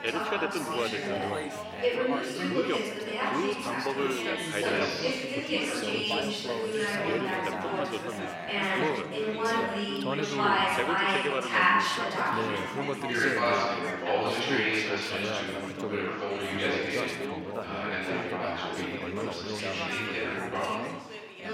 LH가 됐든 누가 됐든 그역그 누가 됐든, 네. 그 방법을 가야 된다고 보시는 거군요. 그렇죠. 네. 예를 든다면 조금만 더 설명 도시고요. 뭐, 어. 에도 재건축 재개발을 말씀하신 건가요? 네. 네. 그런 것들인데 이제 아무래도 뭐 저도 뭐 그쪽에 전문가들도 아니고 전문가도 아니고 실무자도 예. 아니기 때문에 얼마나 어려움이 있는지는 모르겠는데.